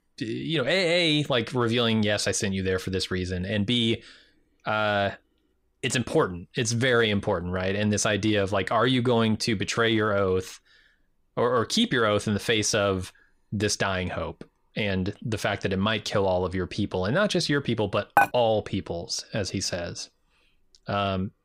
you know, a, a, like revealing, yes, I sent you there for this reason, and B, uh, it's important, it's very important, right? And this idea of like, are you going to betray your oath, or, or keep your oath in the face of this dying hope and the fact that it might kill all of your people, and not just your people, but all peoples, as he says. Um,